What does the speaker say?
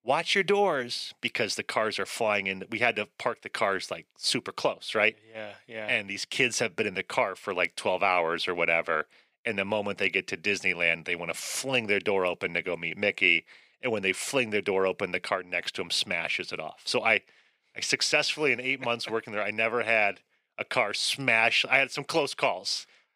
Watch your doors because the cars are flying in. We had to park the cars like super close, right? Yeah. Yeah. And these kids have been in the car for like twelve hours or whatever. And the moment they get to Disneyland, they want to fling their door open to go meet Mickey. And when they fling their door open, the car next to them smashes it off. So I, I successfully in eight months working there, I never had a car smash. I had some close calls.